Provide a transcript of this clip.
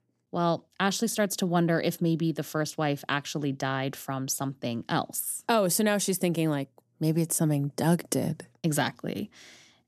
Well, Ashley starts to wonder if maybe the first wife actually died from something else. Oh, so now she's thinking, like, maybe it's something Doug did. Exactly.